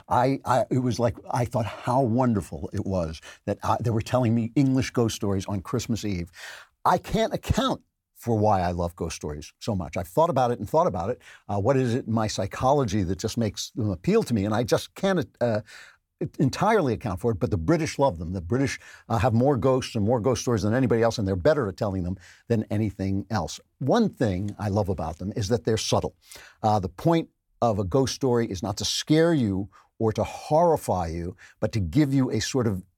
I, I, it was like, i thought how wonderful it was that I, they were telling me english ghost stories on christmas eve. i can't account. For why I love ghost stories so much. I've thought about it and thought about it. Uh, what is it in my psychology that just makes them appeal to me? And I just can't uh, entirely account for it. But the British love them. The British uh, have more ghosts and more ghost stories than anybody else, and they're better at telling them than anything else. One thing I love about them is that they're subtle. Uh, the point of a ghost story is not to scare you. Or to horrify you, but to give you a sort of